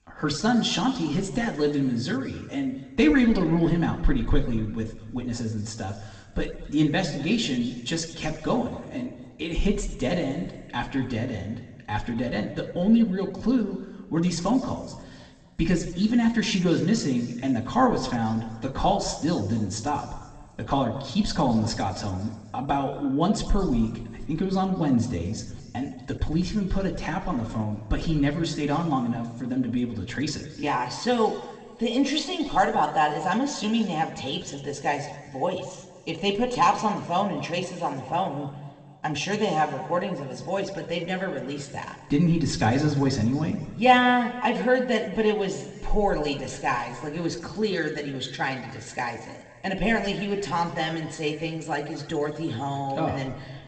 Her son, Shanti, his dad lived in Missouri and they were able to rule him out pretty quickly with witnesses and stuff. But the investigation just kept going and it hits dead end after dead end after dead end. The only real clue were these phone calls because even after she goes missing and the car was found, the call still didn't stop. The caller keeps calling the Scots home about once per week. I think it was on Wednesdays. And the police even put a tap on the phone, but he never stayed on long enough for them to be able to trace it. Yeah. So the interesting part about that is I'm assuming they have tapes of this guy's voice. If they put taps on the phone and traces on the phone, I'm sure they have recordings of his voice, but they've never released that. Didn't he disguise his voice anyway? Yeah, I've heard that, but it was poorly disguised. Like it was clear that he was trying to disguise it. And apparently he would taunt them and say things like, is Dorothy home? Oh. And then